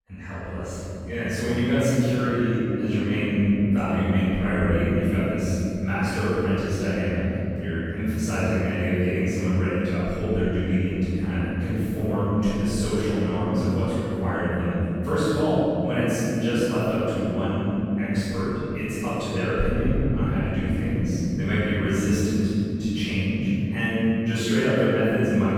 and helpless. Yeah, so when you've got security as your main value, main priority, and you've got this master apprentice dynamic and you're emphasizing the idea of getting someone ready to uphold their duty and to kind of conform to the social norms of what's required of them first of all when it's just left up to one expert it's up to their opinion on how to do things they might be resistant to change and just straight up, their methods